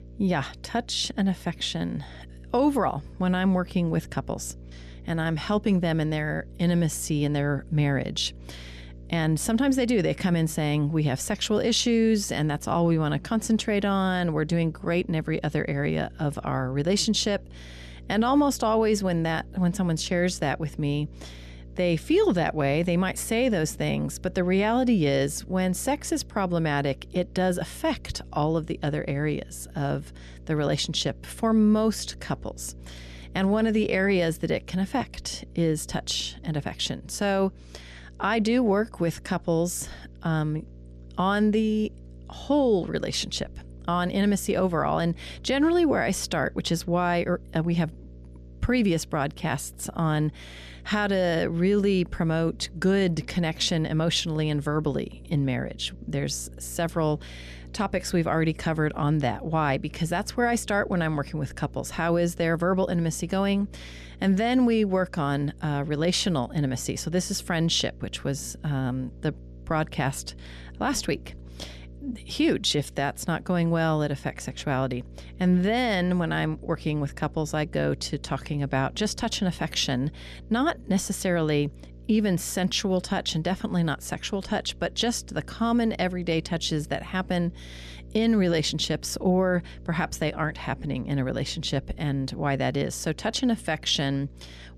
yeah touch and affection overall when i'm working with couples and i'm helping them in their intimacy in their marriage and sometimes they do they come in saying we have sexual issues and that's all we want to concentrate on we're doing great in every other area of our relationship and almost always when that when someone shares that with me they feel that way, they might say those things, but the reality is when sex is problematic, it does affect all of the other areas of the relationship for most couples. And one of the areas that it can affect is touch and affection. So I do work with couples um, on the whole relationship, on intimacy overall. And generally, where I start, which is why we have. Previous broadcasts on how to really promote good connection emotionally and verbally in marriage. There's several topics we've already covered on that. Why? Because that's where I start when I'm working with couples. How is their verbal intimacy going? And then we work on uh, relational intimacy. So this is friendship, which was um, the broadcast last week. Huge. If that's not going well, it affects sexuality. And then when I'm working with couples, I go to talking about just touch and affection, not necessarily even sensual touch and definitely not sexual touch, but just the common everyday touches that happen in relationships or perhaps they aren't happening in a relationship and why that is. So, touch and affection,